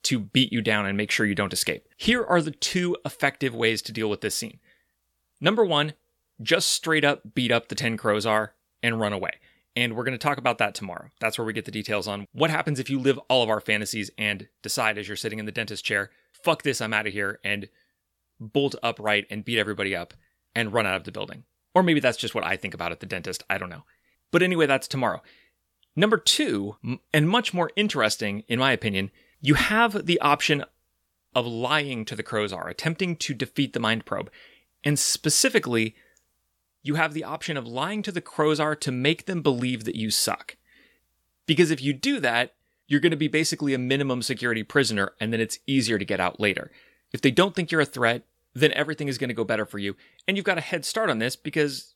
to beat you down and make sure you don't escape. Here are the two effective ways to deal with this scene. Number one, just straight up beat up the 10 crows are and run away. And we're going to talk about that tomorrow. That's where we get the details on what happens if you live all of our fantasies and decide as you're sitting in the dentist chair, fuck this, I'm out of here, and bolt upright and beat everybody up and run out of the building. Or maybe that's just what I think about at the dentist. I don't know. But anyway, that's tomorrow. Number two, and much more interesting in my opinion, you have the option of lying to the crows are attempting to defeat the mind probe. And specifically, you have the option of lying to the crows are to make them believe that you suck. Because if you do that, you're going to be basically a minimum security prisoner, and then it's easier to get out later. If they don't think you're a threat, then everything is going to go better for you. And you've got a head start on this because